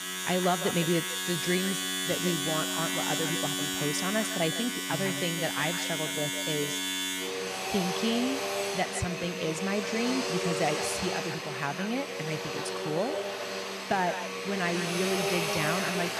I love that maybe the, the dreams that we want aren't what other people have imposed on us. But I think the mm. other thing that I've struggled with is thinking that something is my dream because I see other people having it and I think yep. it's cool. But when I really dig down, I'm like,